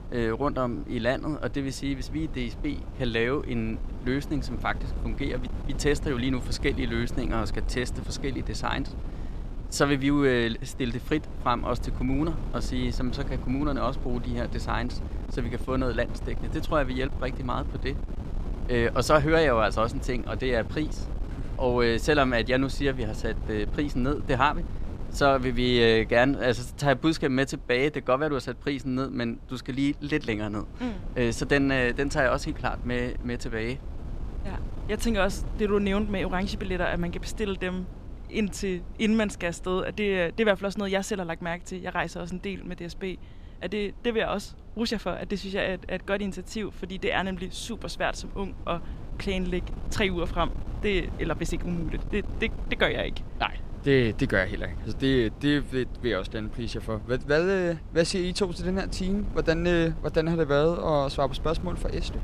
uh, rundt om i landet, og det vil sige, hvis vi i DSB kan lave en løsning, som faktisk fungerer, vi, vi tester jo lige nu forskellige løsninger og skal teste forskellige designs, så vil vi jo uh, stille det frit frem også til kommuner og sige, så kan kommunerne også bruge de her designs, så vi kan få noget landstækkende. Det tror jeg vil hjælpe rigtig meget på det. Uh, og så hører jeg jo altså også en ting, og det er pris. Og øh, selvom at jeg nu siger, at vi har sat øh, prisen ned, det har vi, så vil vi øh, gerne, altså, tage budskabet med tilbage. Det kan godt være at du har sat prisen ned, men du skal lige lidt længere ned, mm. øh, så den, øh, den tager jeg også helt klart med med tilbage. Ja. jeg tænker også, det du nævnte med orange billetter, at man kan bestille dem ind til man skal afsted at det, det er i hvert fald også noget jeg selv har lagt mærke til. Jeg rejser også en del med DSB, at det det vil jeg også rushe for, at det synes jeg er et, er et godt initiativ, fordi det er nemlig super svært som ung At planlægge tre uger frem. Det, eller hvis ikke umuligt. Det, det, det gør jeg ikke. Nej, det, det gør jeg heller ikke. Altså det, det, det vil jeg også gerne pris for. Hvad, hvad, hvad, siger I to til den her time? Hvordan, øh, hvordan har det været at svare på spørgsmål fra Estø?